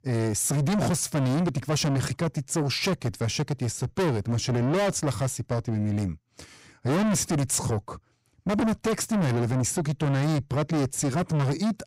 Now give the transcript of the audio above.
אה, שרידים חושפניים, בתקווה שהמחיקה תיצור שקט והשקט יספר את מה שללא הצלחה סיפרתי במילים. היום ניסיתי לצחוק. מה בין הטקסטים האלה לבין עיסוק עיתונאי, פרט ליצירת לי, מראית